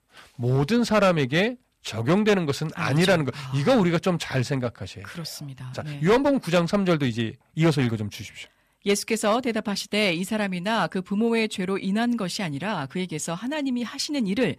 모든 사람에게 적용되는 것은 맞아요. 아니라는 것. 이거 우리가 좀잘생각하세요 그렇습니다. 자 요한복음 네. 9장 3절도 이제 이어서 읽어 좀 주십시오. 예수께서 대답하시되 이 사람이나 그 부모의 죄로 인한 것이 아니라 그에게서 하나님이 하시는 일을